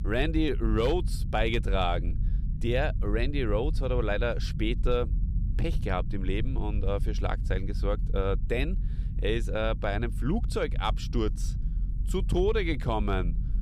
Randy Rhodes beigetragen. Der Randy Rhodes hat aber leider später. Pech gehabt im Leben und äh, für Schlagzeilen gesorgt, äh, denn er ist äh, bei einem Flugzeugabsturz zu Tode gekommen.